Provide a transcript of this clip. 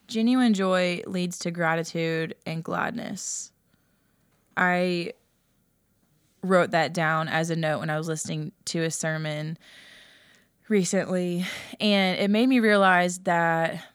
Genuine joy leads to gratitude and gladness. I wrote that down as a note when I was listening to a sermon recently, and it made me realize that